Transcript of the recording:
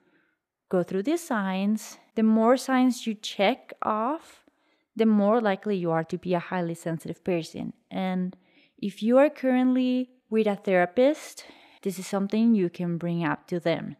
go through these signs. The more signs you check off, the more likely you are to be a highly sensitive person. And if you are currently with a therapist, this is something you can bring up to them.